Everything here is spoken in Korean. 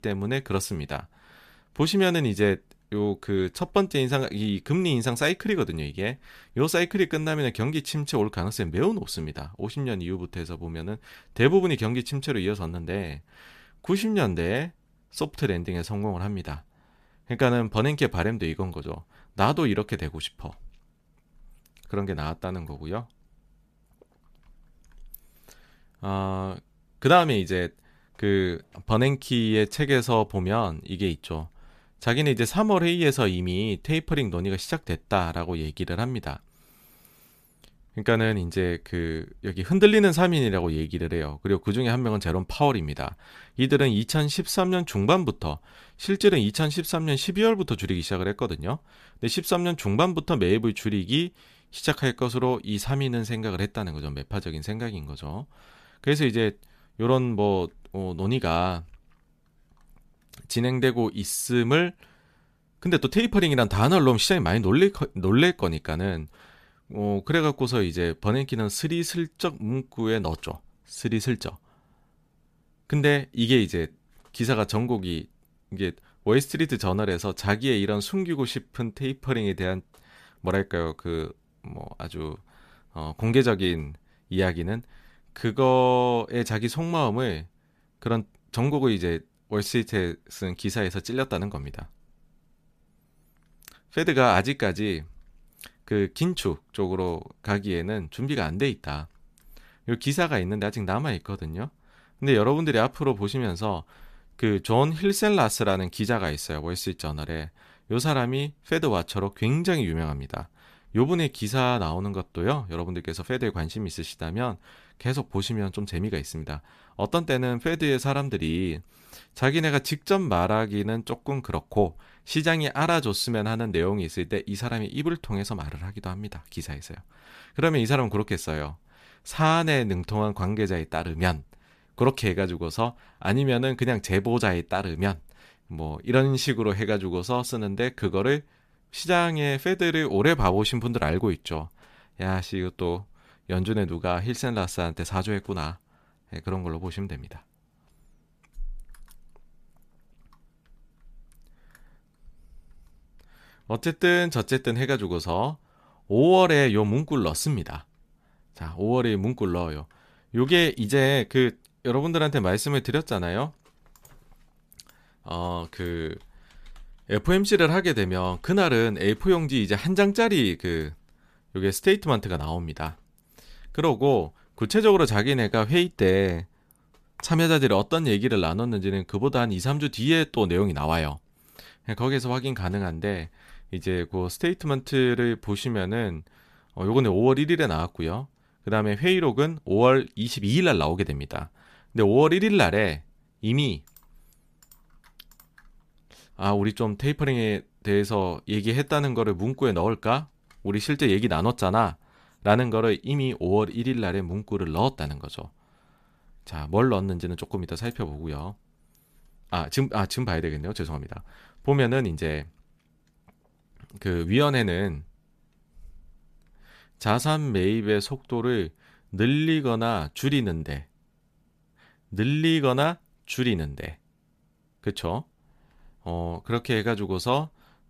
그렇습니다. 보시면은 이제 요그첫 번째 인상 이 금리 인상 사이클이거든요 이게 이 사이클이 끝나면 경기 침체 올 가능성이 매우 높습니다. 50년 이후부터 해서 보면 대부분이 경기 침체로 이어졌는데 90년대 소프트 랜딩에 성공을 합니다. 그러니까는 버냉키 의 바램도 이건 거죠. 나도 이렇게 되고 싶어 그런 게 나왔다는 거고요. 아그 어, 다음에 이제 그 버냉키의 책에서 보면 이게 있죠. 자기는 이제 3월 회의에서 이미 테이퍼링 논의가 시작됐다라고 얘기를 합니다. 그러니까는 이제 그 여기 흔들리는 3인이라고 얘기를 해요. 그리고 그중에 한 명은 제롬 파월입니다. 이들은 2013년 중반부터 실제는 2013년 12월부터 줄이기 시작을 했거든요. 근데 13년 중반부터 매입을 줄이기 시작할 것으로 이 3인은 생각을 했다는 거죠. 매파적인 생각인 거죠. 그래서 이제 이런뭐 어, 논의가 진행되고 있음을 근데 또 테이퍼링이란 단어를 시장이 많이 놀래 랠 거니까는 어 그래갖고서 이제 번행키는 스리슬쩍 문구에 넣죠 스리슬쩍 근데 이게 이제 기사가 전곡이 이게 월스트리트 저널에서 자기의 이런 숨기고 싶은 테이퍼링에 대한 뭐랄까요 그뭐 아주 어, 공개적인 이야기는 그거에 자기 속마음을 그런 전곡을 이제 월 스위트는 기사에서 찔렸다는 겁니다. 페드가 아직까지 그 긴축 쪽으로 가기에는 준비가 안돼 있다. 요 기사가 있는데 아직 남아 있거든요. 근데 여러분들이 앞으로 보시면서 그존 힐셀라스라는 기자가 있어요 월 스위트 저널에 요 사람이 페드 와처로 굉장히 유명합니다. 요 분의 기사 나오는 것도요. 여러분들께서 페드에 관심 있으시다면 계속 보시면 좀 재미가 있습니다. 어떤 때는 페드의 사람들이 자기네가 직접 말하기는 조금 그렇고 시장이 알아줬으면 하는 내용이 있을 때이 사람이 입을 통해서 말을 하기도 합니다 기사에서요 그러면 이 사람은 그렇겠어요 사안에 능통한 관계자에 따르면 그렇게 해가지고서 아니면은 그냥 제보자에 따르면 뭐 이런 식으로 해가지고서 쓰는데 그거를 시장의 패드를 오래 봐 보신 분들 알고 있죠 야 이거 또 연준의 누가 힐센 라스한테 사주했구나 그런 걸로 보시면 됩니다 어쨌든, 저쨌든 해가지고서, 5월에 요 문구를 넣습니다. 자, 5월에 문구를 넣어요. 요게 이제 그, 여러분들한테 말씀을 드렸잖아요. 어, 그, FMC를 하게 되면, 그날은 A4용지 이제 한 장짜리 그, 요게 스테이트먼트가 나옵니다. 그러고, 구체적으로 자기네가 회의 때 참여자들이 어떤 얘기를 나눴는지는 그보다 한 2, 3주 뒤에 또 내용이 나와요. 거기에서 확인 가능한데, 이제 그 스테이트먼트를 보시면은 어 요거는 5월 1일에 나왔고요. 그다음에 회의록은 5월 22일 날 나오게 됩니다. 근데 5월 1일 날에 이미 아, 우리 좀 테이퍼링에 대해서 얘기했다는 거를 문구에 넣을까? 우리 실제 얘기 나눴잖아. 라는 거를 이미 5월 1일 날에 문구를 넣었다는 거죠. 자, 뭘 넣었는지는 조금 이따 살펴보고요. 아, 지금 아, 지금 봐야 되겠네요. 죄송합니다. 보면은 이제 그, 위원회는 자산 매입의 속도를 늘리거나 줄이는데. 늘리거나 줄이는데. 그쵸? 어, 그렇게 해가지고서,